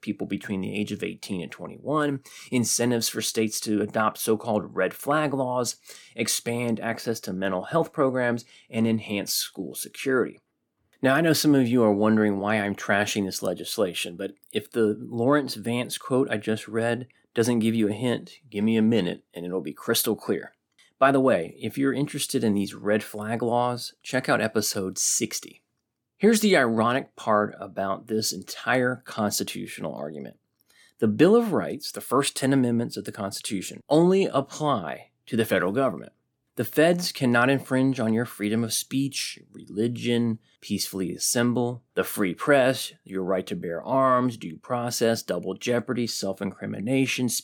people between the age of 18 and 21, incentives for states to adopt so called red flag laws, expand access to mental health programs, and enhance school security. Now, I know some of you are wondering why I'm trashing this legislation, but if the Lawrence Vance quote I just read, doesn't give you a hint, give me a minute and it'll be crystal clear. By the way, if you're interested in these red flag laws, check out episode 60. Here's the ironic part about this entire constitutional argument the Bill of Rights, the first 10 amendments of the Constitution, only apply to the federal government. The feds cannot infringe on your freedom of speech, religion, peacefully assemble, the free press, your right to bear arms, due process, double jeopardy, self incrimination,